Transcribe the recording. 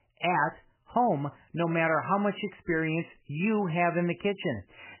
at home, no matter how much experience you have in the kitchen.